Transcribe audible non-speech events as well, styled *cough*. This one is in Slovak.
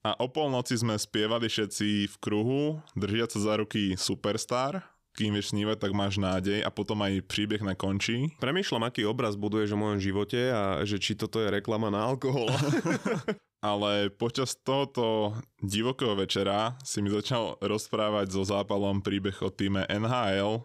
A o polnoci sme spievali všetci v kruhu, držiaci za ruky Superstar kým vieš snívať, tak máš nádej a potom aj príbeh na končí. Premýšľam, aký obraz buduješ o mojom živote a že či toto je reklama na alkohol. *laughs* Ale počas tohoto divokého večera si mi začal rozprávať so zápalom príbeh o týme NHL,